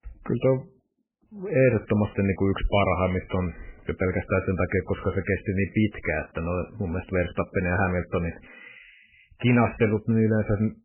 Kyllä t- Ehdottomasti yksi parhaimmista on jo pelkästään sen takia, koska se kesti niin pitkään, että no, mun mielestä Verstappen ja Hamiltonin kinastelut niin yleensä